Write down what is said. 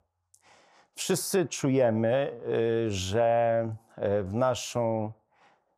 Wszyscy czujemy, że w naszą